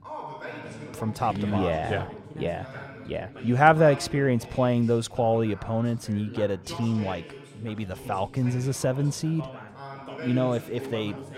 from top to bottom. Yeah. Yeah. Yeah. You have that experience playing those quality opponents, and you get a team like maybe the Falcons as a seven seed. You know, if, if they